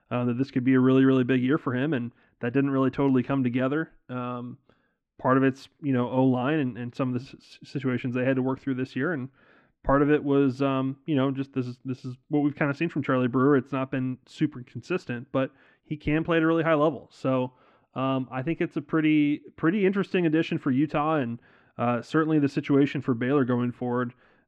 uh, that this could be a really really big year for him. And that didn't really totally come together. Um, Part of it's you know O line and, and some of the s- situations they had to work through this year and. Part of it was, um, you know, just this is this is what we've kind of seen from Charlie Brewer. It's not been super consistent, but he can play at a really high level. So um, I think it's a pretty pretty interesting addition for Utah, and uh, certainly the situation for Baylor going forward